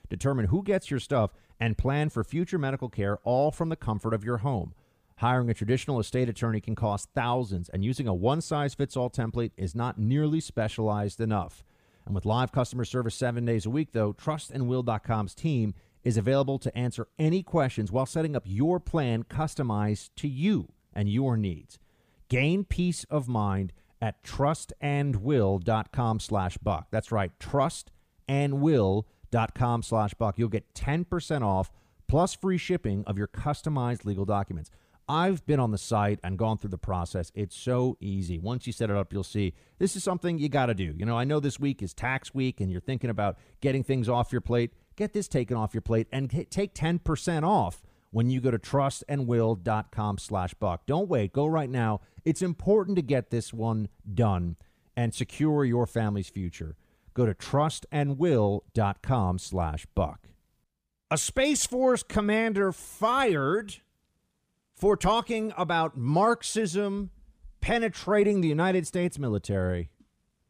determine who gets your stuff, and plan for future medical care all from the comfort of your home. Hiring a traditional estate attorney can cost thousands, and using a one size fits all template is not nearly specialized enough. And with live customer service seven days a week, though, trustandwill.com's team is available to answer any questions while setting up your plan customized to you and your needs. Gain peace of mind at trustandwill.com/buck. That's right, trustandwill.com/buck. You'll get 10% off plus free shipping of your customized legal documents. I've been on the site and gone through the process. It's so easy. Once you set it up, you'll see this is something you got to do. You know, I know this week is tax week and you're thinking about getting things off your plate. Get this taken off your plate and take 10% off when you go to trustandwill.com slash buck don't wait go right now it's important to get this one done and secure your family's future go to trustandwill.com slash buck a space force commander fired for talking about marxism penetrating the united states military